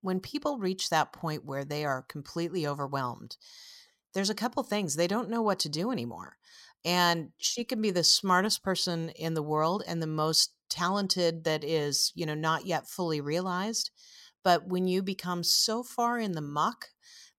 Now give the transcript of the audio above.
when people reach that point where they are completely overwhelmed there's a couple of things they don't know what to do anymore and she can be the smartest person in the world and the most talented that is you know not yet fully realized but when you become so far in the muck